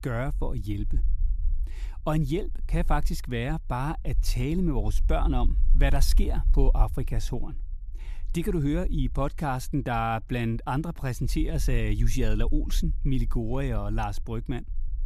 gøre for at hjælpe. Og en hjælp kan faktisk være bare at tale med vores børn om, hvad der sker på Afrikas horn. Det kan du høre i podcasten, der blandt andre præsenteres af Jussi Adler Olsen, Mille og Lars Brygmand.